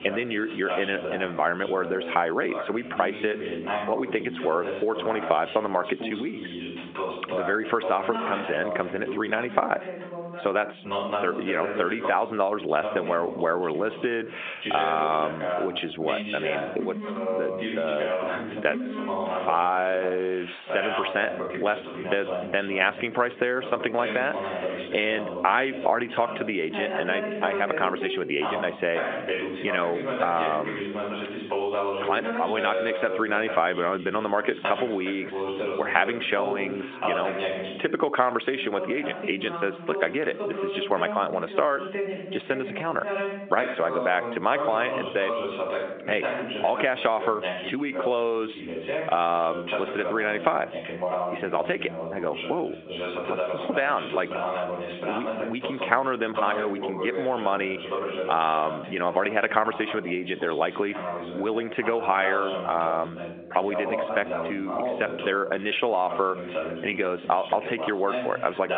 and then you're you're in a, an environment where there's high rates so we price it what we think it's worth 425 it's on the market two weeks the very first offer that comes in comes in at 395 so that's thir- you know $30000 less than where where we're listed um, which is what i mean what's the, the that's five seven percent less than than the asking price there something like that and i already talked to the agent and i i have a conversation with the agent and i say you know, um, client's probably not going to accept 395. i have been on the market a couple of weeks. We're having showings. You know, typical conversation with the agent. Agent says, "Look, I get it. This is just where my client want to start. Just send us a counter, right?" So I go back to my client and say, "Hey, all cash offer, two week close, um, listed at 395." He says, "I'll take it." I go, "Whoa, let's slow down. Like, we we can counter them higher. We can get more money." Um, you know i've already had a conversation with the agent they're likely willing to go higher Um, probably didn't expect to accept their initial offer and he goes I'll, I'll take your word for it i was like